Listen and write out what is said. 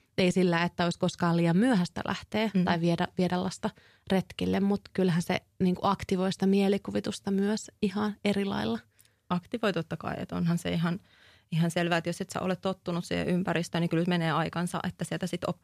Ei sillä, että olisi koskaan liian myöhäistä lähteä mm-hmm. tai viedä, viedä lasta retkille, mutta kyllähän se aktivoi niin aktivoista mielikuvitusta myös ihan eri lailla. Aktivoi totta kai, että onhan se ihan, ihan selvää, että jos et sä ole tottunut siihen ympäristöön, niin kyllä menee aikansa, että sieltä sitten